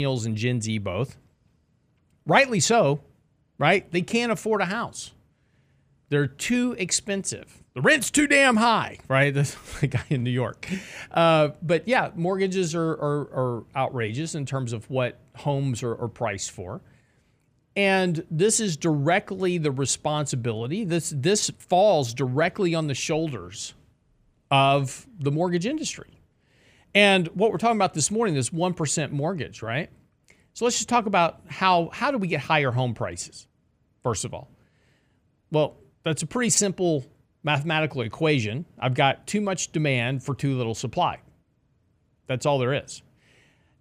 and Gen Z both. Rightly so, right? They can't afford a house, they're too expensive. The rent's too damn high, right? This guy in New York. Uh, but yeah, mortgages are, are, are outrageous in terms of what homes are, are priced for. And this is directly the responsibility. This, this falls directly on the shoulders of the mortgage industry. And what we're talking about this morning is one percent mortgage, right? So let's just talk about how how do we get higher home prices? First of all, well, that's a pretty simple mathematical equation. I've got too much demand for too little supply. That's all there is.